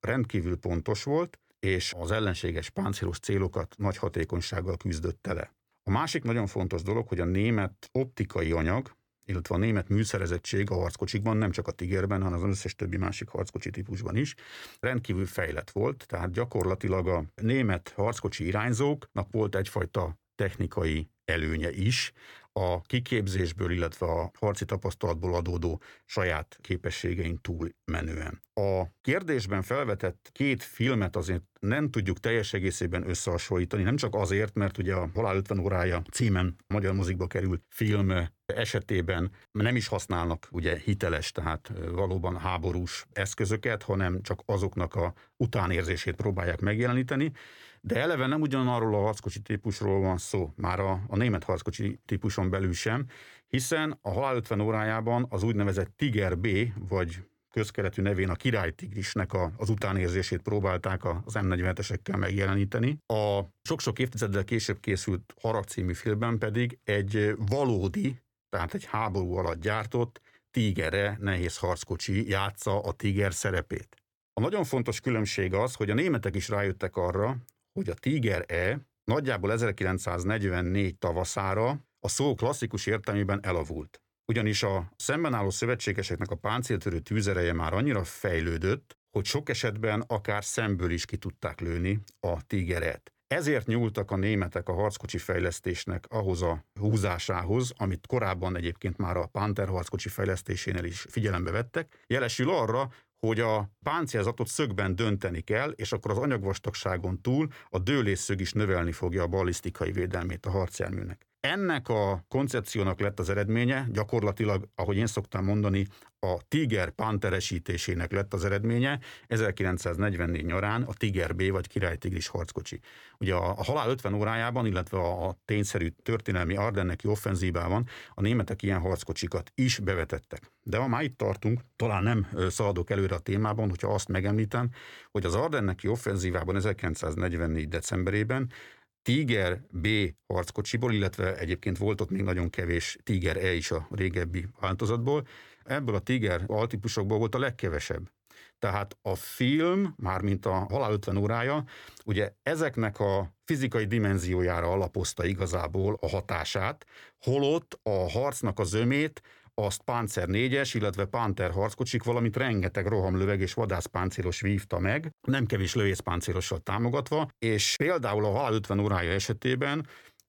rendkívül pontos volt, és az ellenséges páncélos célokat nagy hatékonysággal küzdött le. A másik nagyon fontos dolog, hogy a német optikai anyag, illetve a német műszerezettség a harckocsikban, nem csak a Tigerben, hanem az összes többi másik harckocsi típusban is, rendkívül fejlett volt. Tehát gyakorlatilag a német harckocsi irányzóknak volt egyfajta technikai előnye is a kiképzésből, illetve a harci tapasztalatból adódó saját képességein túlmenően. A kérdésben felvetett két filmet azért nem tudjuk teljes egészében összehasonlítani, nem csak azért, mert ugye a Halál 50 órája címen a magyar mozikba került film esetében nem is használnak ugye hiteles, tehát valóban háborús eszközöket, hanem csak azoknak a utánérzését próbálják megjeleníteni. De eleve nem ugyanarról a harckocsi típusról van szó, már a, a német harckocsi típuson belül sem, hiszen a Halál 50 órájában az úgynevezett Tiger B, vagy közkeletű nevén a király tigrisnek a, az utánérzését próbálták az m 40 esekkel megjeleníteni. A sok-sok évtizeddel később készült harag filmben pedig egy valódi, tehát egy háború alatt gyártott tigere nehéz harckocsi játsza a tiger szerepét. A nagyon fontos különbség az, hogy a németek is rájöttek arra, hogy a tigere nagyjából 1944 tavaszára a szó klasszikus értelmében elavult. Ugyanis a szemben álló szövetségeseknek a páncéltörő tűzereje már annyira fejlődött, hogy sok esetben akár szemből is ki tudták lőni a tigeret. Ezért nyúltak a németek a harckocsi fejlesztésnek ahhoz a húzásához, amit korábban egyébként már a Panther harckocsi fejlesztésénél is figyelembe vettek. Jelesül arra, hogy a páncélzatot szögben dönteni kell, és akkor az anyagvastagságon túl a dőlészszög is növelni fogja a ballisztikai védelmét a harcjárműnek. Ennek a koncepciónak lett az eredménye, gyakorlatilag, ahogy én szoktam mondani, a Tiger panteresítésének lett az eredménye 1944 nyarán a Tiger B vagy Király Tigris harckocsi. Ugye a, a halál 50 órájában, illetve a, a tényszerű történelmi Ardenneki offenzívában a németek ilyen harckocsikat is bevetettek. De ma már itt tartunk, talán nem szaladok előre a témában, hogyha azt megemlítem, hogy az Ardenneki offenzívában 1944. decemberében Tiger B harckocsiból, illetve egyébként volt ott még nagyon kevés Tiger E is a régebbi változatból, ebből a Tiger altipusokból volt a legkevesebb. Tehát a film, mármint a Halál 50 órája, ugye ezeknek a fizikai dimenziójára alapozta igazából a hatását, holott a harcnak a zömét, azt 4 négyes, illetve Panther harckocsik, valamit rengeteg rohamlöveg és vadászpáncélos vívta meg, nem kevés lövészpáncélossal támogatva, és például a HAL 50 órája esetében